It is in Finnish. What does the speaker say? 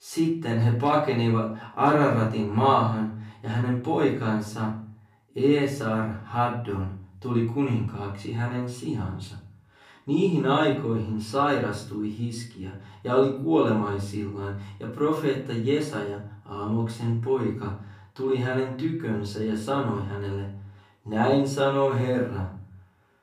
Sitten he pakenivat Araratin maahan ja hänen poikansa Esar Haddon tuli kuninkaaksi hänen sijansa. Niihin aikoihin sairastui Hiskia ja oli kuolemaisillaan, ja profeetta Jesaja, aamoksen poika, tuli hänen tykönsä ja sanoi hänelle, Näin sanoi Herra,